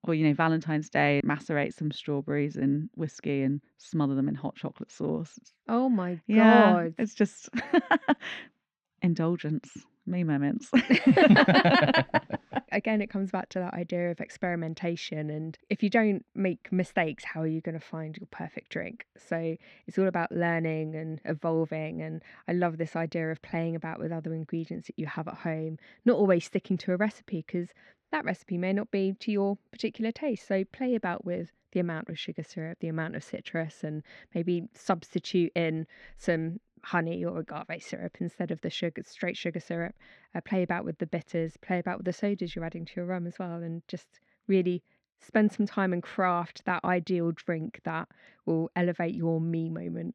Or, you know, Valentine's Day, macerate some strawberries and whiskey and smother them in hot chocolate sauce. Oh my god, yeah, it's just indulgence, me moments. Again, it comes back to that idea of experimentation. And if you don't make mistakes, how are you going to find your perfect drink? So it's all about learning and evolving. And I love this idea of playing about with other ingredients that you have at home, not always sticking to a recipe because that recipe may not be to your particular taste. So play about with the amount of sugar syrup, the amount of citrus, and maybe substitute in some. Honey or agave syrup instead of the sugar, straight sugar syrup. Uh, play about with the bitters, play about with the sodas you're adding to your rum as well, and just really spend some time and craft that ideal drink that will elevate your me moment